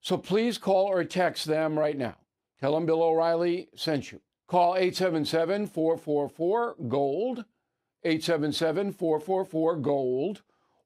So please call or text them right now. Tell them Bill O'Reilly sent you. Call 877 444 Gold, 877 444 Gold,